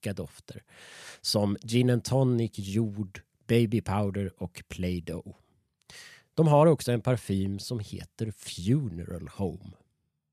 dofter som gin and tonic, jord, baby powder och playdoh. De har också en parfym som heter Funeral Home.